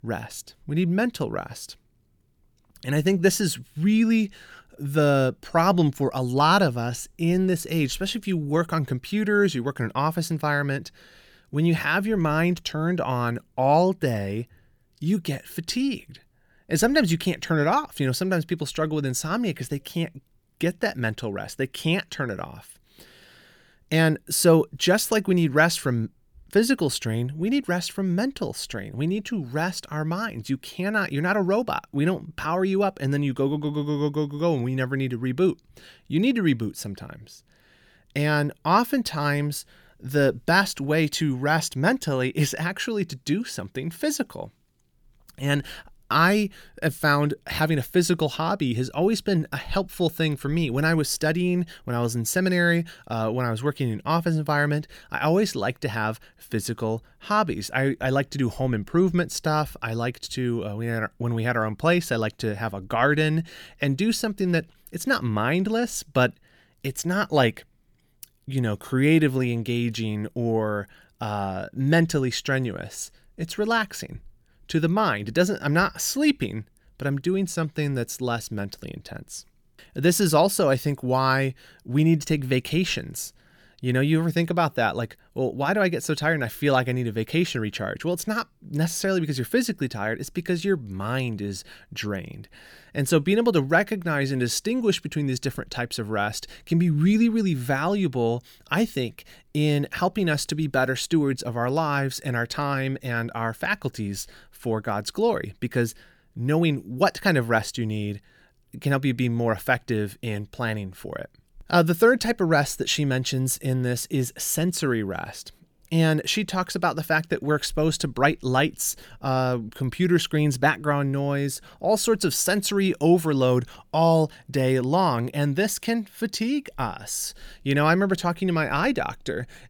rest. We need mental rest. And I think this is really the problem for a lot of us in this age, especially if you work on computers, you work in an office environment. When you have your mind turned on all day, you get fatigued. And sometimes you can't turn it off. You know, sometimes people struggle with insomnia because they can't get that mental rest, they can't turn it off. And so, just like we need rest from physical strain, we need rest from mental strain. We need to rest our minds. You cannot you're not a robot. We don't power you up and then you go go go go go go go go and we never need to reboot. You need to reboot sometimes. And oftentimes the best way to rest mentally is actually to do something physical. And I have found having a physical hobby has always been a helpful thing for me. When I was studying, when I was in seminary, uh, when I was working in an office environment, I always liked to have physical hobbies. I, I like to do home improvement stuff. I liked to, uh, we had our, when we had our own place, I like to have a garden and do something that it's not mindless, but it's not like, you know, creatively engaging or uh, mentally strenuous. It's relaxing to the mind. It doesn't I'm not sleeping, but I'm doing something that's less mentally intense. This is also I think why we need to take vacations. You know, you ever think about that like, well, why do I get so tired and I feel like I need a vacation recharge? Well, it's not necessarily because you're physically tired, it's because your mind is drained. And so being able to recognize and distinguish between these different types of rest can be really really valuable, I think, in helping us to be better stewards of our lives and our time and our faculties. For God's glory, because knowing what kind of rest you need can help you be more effective in planning for it. Uh, the third type of rest that she mentions in this is sensory rest. And she talks about the fact that we're exposed to bright lights, uh, computer screens, background noise, all sorts of sensory overload all day long, and this can fatigue us. You know, I remember talking to my eye doctor,